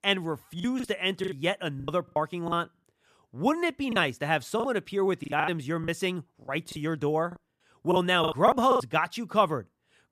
and refuse to enter yet another parking lot? Wouldn't it be nice to have someone appear with the items you're missing right to your door? Well, now Grubhub's got you covered.